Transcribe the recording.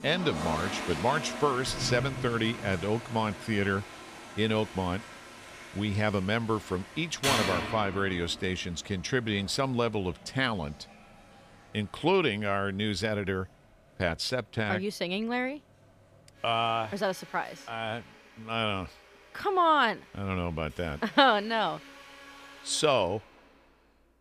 end of March, but March first, 7:30 at Oakmont Theater in Oakmont, we have a member from each one of our five radio stations contributing some level of talent, including our news editor, Pat Septak. Are you singing, Larry? Uh, or is that a surprise? Uh, I don't know. Come on. I don't know about that. oh, no. So